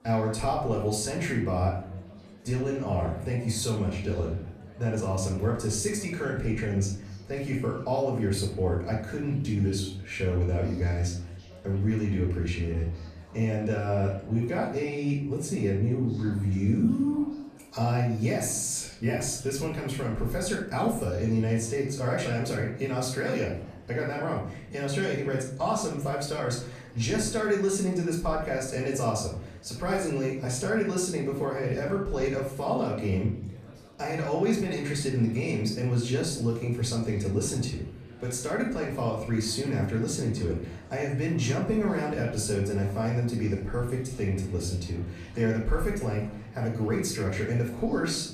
our top level sentry bot Dylan R. Thank you so much Dylan. That is awesome. We're up to 60 current patrons. Thank you for all of your support. I couldn't do this show without you guys. I really do appreciate it. And uh, we've got a, let's see, a new review. Uh, yes, yes. This one comes from Professor Alpha in the United States. Or actually, I'm sorry, in Australia. I got that wrong. In Australia, he writes, Awesome, five stars. Just started listening to this podcast, and it's awesome. Surprisingly, I started listening before I had ever played a Fallout game. I had always been interested in the games and was just looking for something to listen to, but started playing Fallout 3 soon after listening to it. I have been jumping around episodes and I find them to be the perfect thing to listen to. They are the perfect length, have a great structure, and of course,